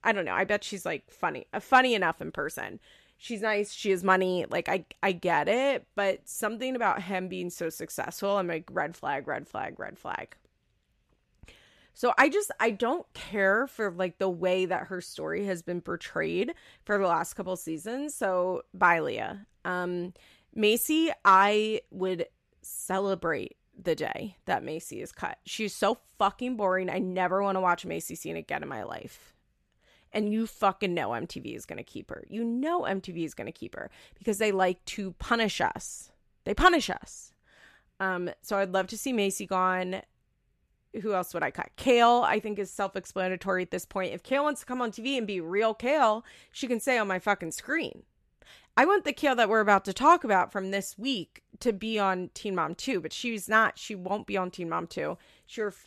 I don't know. I bet she's like funny, uh, funny enough in person. She's nice, she has money, like I I get it, but something about him being so successful, I'm like red flag, red flag, red flag. So I just I don't care for like the way that her story has been portrayed for the last couple seasons. So by Leah. Um Macy, I would celebrate the day that Macy is cut. She's so fucking boring. I never want to watch Macy seen again in my life. And you fucking know MTV is gonna keep her. You know MTV is gonna keep her because they like to punish us. They punish us. Um so I'd love to see Macy gone who else would I cut? Kale, I think is self-explanatory at this point. If Kale wants to come on TV and be real Kale, she can say on my fucking screen. I want the Kale that we're about to talk about from this week to be on Teen Mom 2, but she's not. She won't be on Teen Mom 2. She